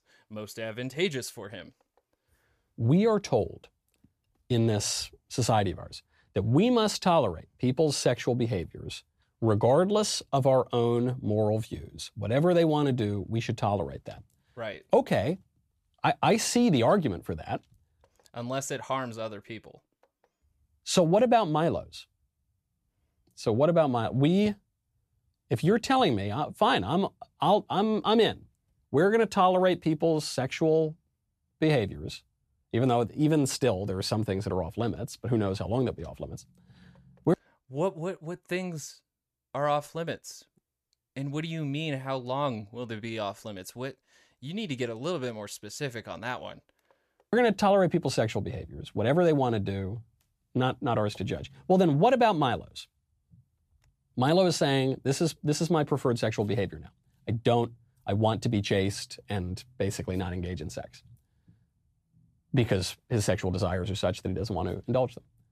most advantageous for him we are told in this society of ours that we must tolerate people's sexual behaviors regardless of our own moral views whatever they want to do we should tolerate that right okay I, I see the argument for that. Unless it harms other people. So what about Milo's? So what about my, we, if you're telling me, I, fine, I'm, I'll, I'm, I'm in. We're going to tolerate people's sexual behaviors, even though, even still, there are some things that are off limits, but who knows how long they'll be off limits. We're- what, what, what things are off limits? And what do you mean? How long will there be off limits? What? You need to get a little bit more specific on that one. We're going to tolerate people's sexual behaviors, whatever they want to do, not, not ours to judge. Well, then what about Milo's? Milo is saying, this is, this is my preferred sexual behavior now. I don't, I want to be chaste and basically not engage in sex because his sexual desires are such that he doesn't want to indulge them.